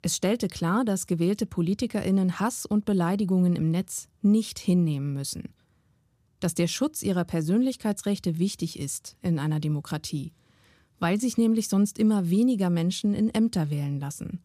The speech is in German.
Es stellte klar, dass gewählte Politikerinnen Hass und Beleidigungen im Netz nicht hinnehmen müssen, dass der Schutz ihrer Persönlichkeitsrechte wichtig ist in einer Demokratie, weil sich nämlich sonst immer weniger Menschen in Ämter wählen lassen.